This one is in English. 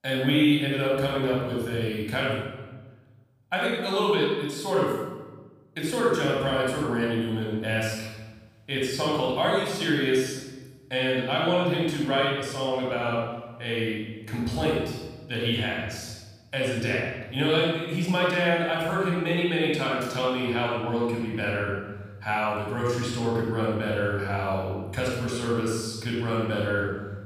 And we ended up coming up with a kind of. I think a little bit. It's sort of, it's sort of John Prine, sort of Randy Newman esque. It's a song called "Are You Serious," and I wanted him to write a song about a complaint that he has as a dad. You know, I, he's my dad. I've heard him many, many times tell me how the world could be better, how the grocery store could run better, how customer service could run better.